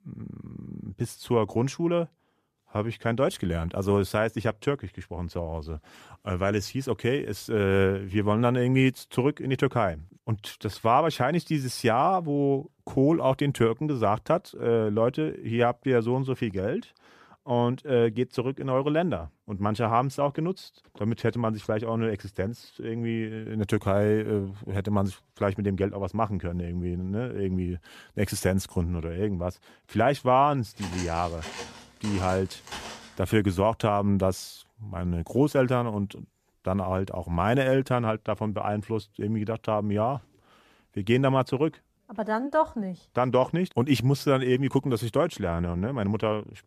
bis zur Grundschule habe ich kein Deutsch gelernt. Also das heißt, ich habe Türkisch gesprochen zu Hause, weil es hieß okay, es, äh, wir wollen dann irgendwie zurück in die Türkei. Und das war wahrscheinlich dieses Jahr, wo Kohl auch den Türken gesagt hat, äh, Leute, hier habt ihr ja so und so viel Geld und äh, geht zurück in eure Länder. Und manche haben es auch genutzt. Damit hätte man sich vielleicht auch eine Existenz irgendwie in der Türkei äh, hätte man sich vielleicht mit dem Geld auch was machen können, irgendwie, ne? irgendwie eine Existenz gründen oder irgendwas. Vielleicht waren es diese Jahre. Die halt dafür gesorgt haben, dass meine Großeltern und dann halt auch meine Eltern halt davon beeinflusst, irgendwie gedacht haben: Ja, wir gehen da mal zurück. Aber dann doch nicht. Dann doch nicht. Und ich musste dann irgendwie gucken, dass ich Deutsch lerne. Und meine Mutter